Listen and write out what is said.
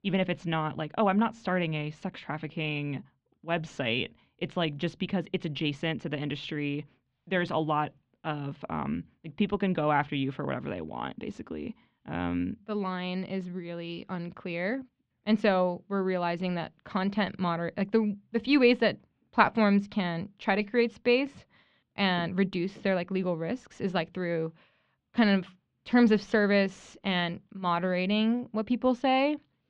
even if it's not like oh i'm not starting a sex trafficking website it's like just because it's adjacent to the industry, there's a lot of um, like, people can go after you for whatever they want, basically. Um, the line is really unclear. And so we're realizing that content moderate like the, the few ways that platforms can try to create space and reduce their like legal risks is like through kind of terms of service and moderating what people say